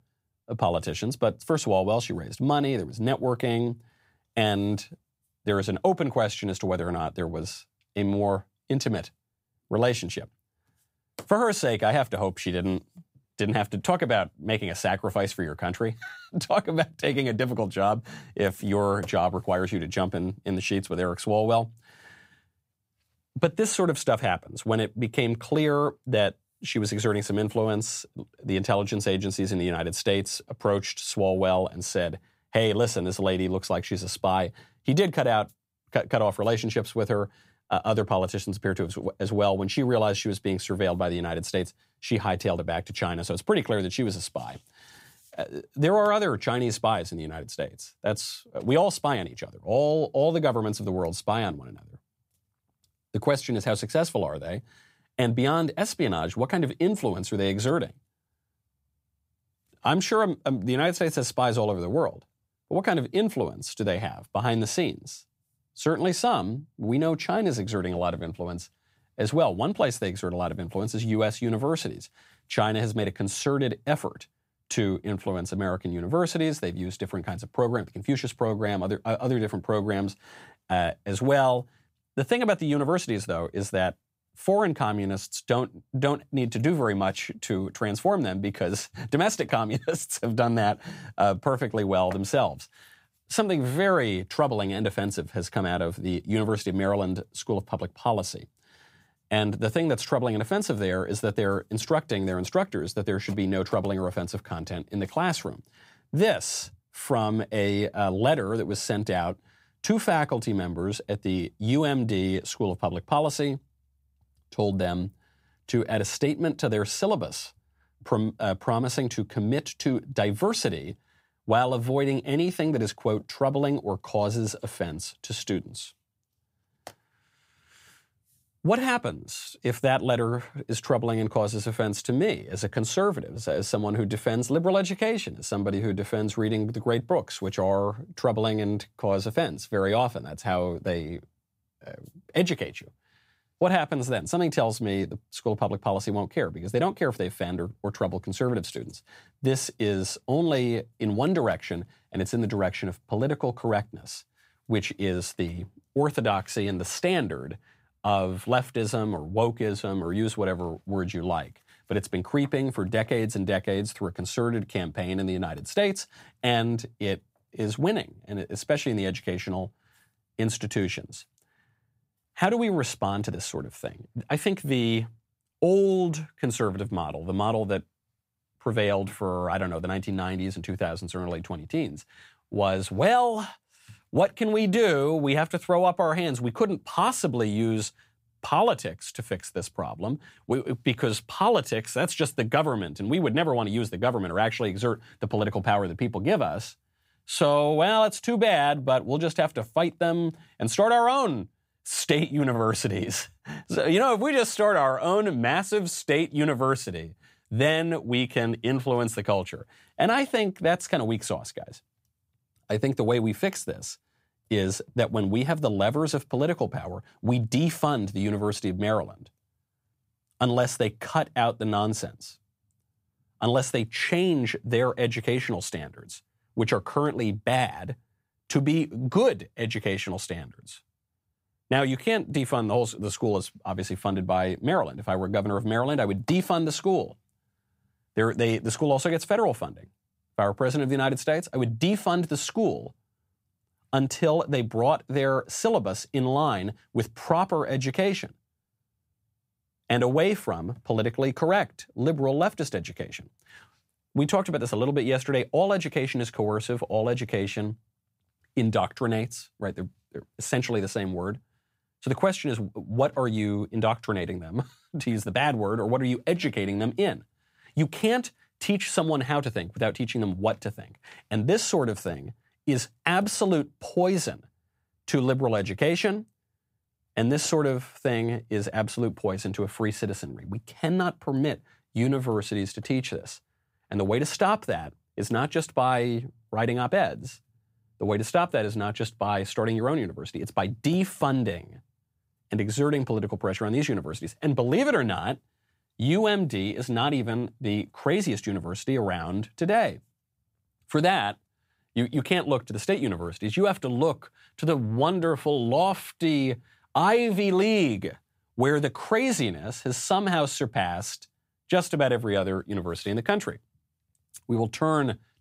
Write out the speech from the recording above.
politicians, but first of all, well, she raised money. There was networking, and there is an open question as to whether or not there was a more intimate relationship. For her sake, I have to hope she didn't, didn't have to talk about making a sacrifice for your country, talk about taking a difficult job if your job requires you to jump in, in the sheets with Eric Swalwell. But this sort of stuff happens. When it became clear that she was exerting some influence, the intelligence agencies in the United States approached Swalwell and said, hey, listen, this lady looks like she's a spy. He did cut out, cut, cut off relationships with her uh, other politicians appear to have as well. When she realized she was being surveilled by the United States, she hightailed it back to China. So it's pretty clear that she was a spy. Uh, there are other Chinese spies in the United States. That's uh, we all spy on each other. All all the governments of the world spy on one another. The question is, how successful are they? And beyond espionage, what kind of influence are they exerting? I'm sure I'm, I'm, the United States has spies all over the world, but what kind of influence do they have behind the scenes? certainly some. we know china's exerting a lot of influence. as well, one place they exert a lot of influence is u.s. universities. china has made a concerted effort to influence american universities. they've used different kinds of programs, the confucius program, other, uh, other different programs uh, as well. the thing about the universities, though, is that foreign communists don't, don't need to do very much to transform them because domestic communists have done that uh, perfectly well themselves something very troubling and offensive has come out of the University of Maryland School of Public Policy and the thing that's troubling and offensive there is that they're instructing their instructors that there should be no troubling or offensive content in the classroom this from a, a letter that was sent out to faculty members at the UMD School of Public Policy told them to add a statement to their syllabus prom, uh, promising to commit to diversity while avoiding anything that is, quote, troubling or causes offense to students. What happens if that letter is troubling and causes offense to me as a conservative, as someone who defends liberal education, as somebody who defends reading the great books, which are troubling and cause offense? Very often, that's how they uh, educate you. What happens then? Something tells me the School of Public Policy won't care because they don't care if they offend or, or trouble conservative students. This is only in one direction, and it's in the direction of political correctness, which is the orthodoxy and the standard of leftism or wokeism or use whatever words you like. But it's been creeping for decades and decades through a concerted campaign in the United States, and it is winning, and especially in the educational institutions. How do we respond to this sort of thing? I think the old conservative model, the model that prevailed for, I don't know, the 1990s and 2000s or early 20 teens, was well, what can we do? We have to throw up our hands. We couldn't possibly use politics to fix this problem because politics, that's just the government, and we would never want to use the government or actually exert the political power that people give us. So, well, it's too bad, but we'll just have to fight them and start our own. State universities. So, you know, if we just start our own massive state university, then we can influence the culture. And I think that's kind of weak sauce, guys. I think the way we fix this is that when we have the levers of political power, we defund the University of Maryland unless they cut out the nonsense, unless they change their educational standards, which are currently bad, to be good educational standards. Now you can't defund the whole. The school is obviously funded by Maryland. If I were governor of Maryland, I would defund the school. They, the school also gets federal funding. If I were president of the United States, I would defund the school until they brought their syllabus in line with proper education and away from politically correct, liberal, leftist education. We talked about this a little bit yesterday. All education is coercive. All education indoctrinates. Right? They're, they're essentially the same word. So, the question is, what are you indoctrinating them, to use the bad word, or what are you educating them in? You can't teach someone how to think without teaching them what to think. And this sort of thing is absolute poison to liberal education, and this sort of thing is absolute poison to a free citizenry. We cannot permit universities to teach this. And the way to stop that is not just by writing op eds, the way to stop that is not just by starting your own university, it's by defunding. And exerting political pressure on these universities. And believe it or not, UMD is not even the craziest university around today. For that, you, you can't look to the state universities. You have to look to the wonderful, lofty Ivy League, where the craziness has somehow surpassed just about every other university in the country. We will turn